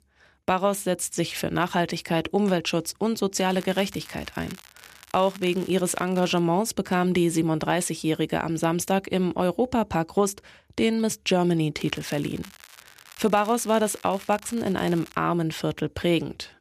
Barros setzt sich für Nachhaltigkeit, Umweltschutz und soziale Gerechtigkeit ein auch wegen ihres Engagements bekam die 37-jährige am Samstag im Europapark Rust den Miss Germany Titel verliehen. Für Barros war das Aufwachsen in einem armen Viertel prägend.